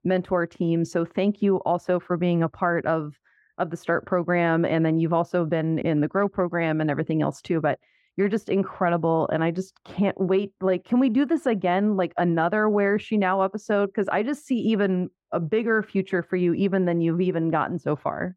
mentor team so thank you also for being a part of of the start program and then you've also been in the grow program and everything else too but you're just incredible and i just can't wait like can we do this again like another where she now episode cuz i just see even a bigger future for you, even than you've even gotten so far?